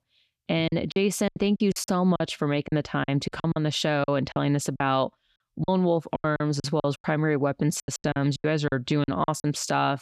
and jason thank you so much for making the time to come on the show and telling us about lone wolf arms as well as primary weapon systems you guys are doing awesome